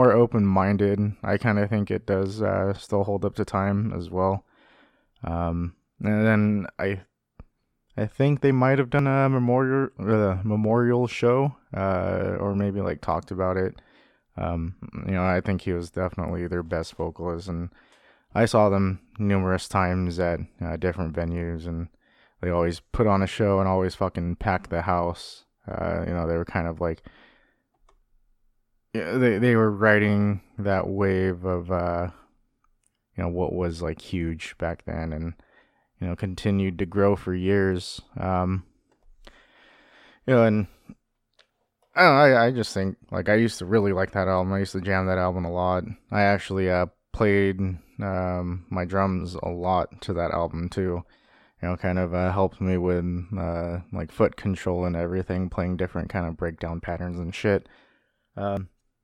open-minded, I kind of think it does uh, still hold up to time as well. Um, And then I. I think they might have done a memorial a memorial show uh, or maybe like talked about it. Um, you know, I think he was definitely their best vocalist and I saw them numerous times at uh, different venues and they always put on a show and always fucking packed the house. Uh, you know, they were kind of like yeah, they they were riding that wave of uh, you know, what was like huge back then and you know, continued to grow for years. Um You know, and I, don't know, I, I just think like I used to really like that album. I used to jam that album a lot. I actually uh, played um, my drums a lot to that album too. You know, kind of uh, helped me with uh, like foot control and everything, playing different kind of breakdown patterns and shit. Um,